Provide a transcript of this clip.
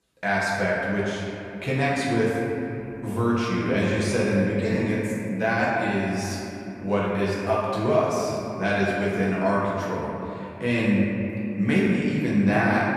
aspect which connects with virtue as you said in the beginning it's that is what is up to us that is within our control and maybe even that